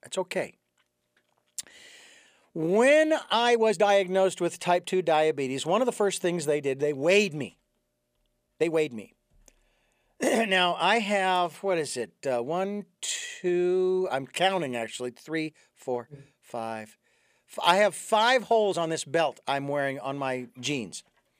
It's okay. When I was diagnosed with type 2 diabetes, one of the first things they did, they weighed me. They weighed me. now I have, what is it? Uh, one, two, I'm counting actually, three, four, five. I have five holes on this belt I'm wearing on my jeans.